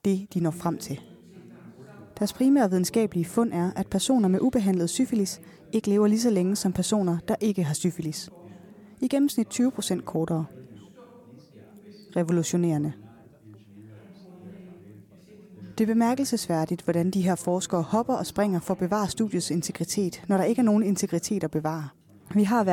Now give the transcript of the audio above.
Det, de når frem til. Deres primære videnskabelige fund er, at personer med ubehandlet syfilis ikke lever lige så længe som personer, der ikke har syfilis. I gennemsnit 20 procent kortere. Revolutionerende. Det er bemærkelsesværdigt, hvordan de her forskere hopper og springer for at bevare studiets integritet, når der ikke er nogen integritet at bevare. Vi har